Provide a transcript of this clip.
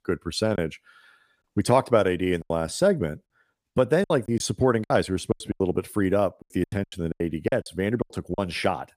good percentage. We talked about AD in the last segment, but then like these supporting guys who are supposed to be a little bit freed up with the attention that AD gets. Vanderbilt took one shot.